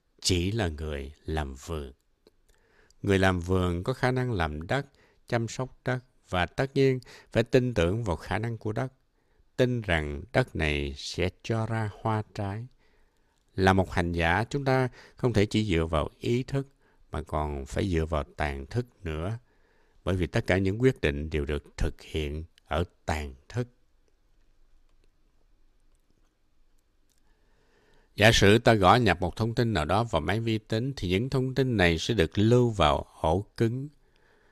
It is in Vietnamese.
chỉ là người làm vườn. Người làm vườn có khả năng làm đất, chăm sóc đất, và tất nhiên phải tin tưởng vào khả năng của đất tin rằng đất này sẽ cho ra hoa trái là một hành giả chúng ta không thể chỉ dựa vào ý thức mà còn phải dựa vào tàn thức nữa bởi vì tất cả những quyết định đều được thực hiện ở tàn thức giả sử ta gõ nhập một thông tin nào đó vào máy vi tính thì những thông tin này sẽ được lưu vào ổ cứng